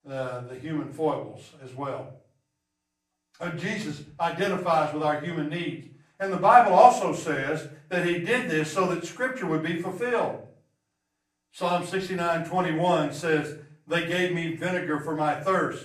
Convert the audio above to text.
the human foibles as well. Jesus identifies with our human needs. And the Bible also says that he did this so that Scripture would be fulfilled. Psalm 69 21 says, They gave me vinegar for my